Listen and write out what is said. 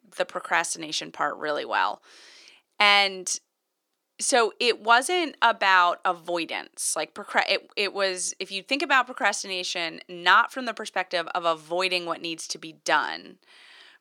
the procrastination part really well. And so it wasn't about avoidance, like it. It was if you think about procrastination, not from the perspective of avoiding what needs to be done,